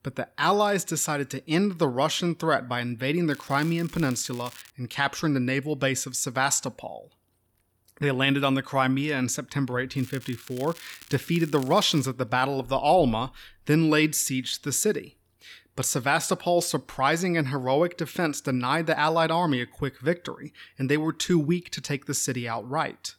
But the Allies decided to end the Russian threat by invading the Crimean Peninsula and capturing the naval base of Sevastopol. They landed on the Crimea in September 1854, defeated the Russians at the Battle of the Alma, then laid siege to the city. But Sevastopol's surprising and heroic defense denied the Allied army a quick victory, and they were too weak to take the city outright.